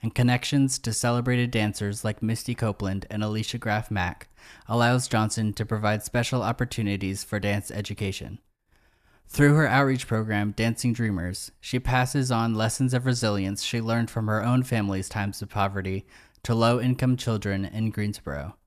and connections to celebrated dancers like Misty Copeland and Alicia Graf Mack, allows Johnson to provide special opportunities for dance education. Through her outreach program, Dancing Dreamers, she passes on lessons of resilience she learned from her own family's times of poverty to low-income children in Greensboro.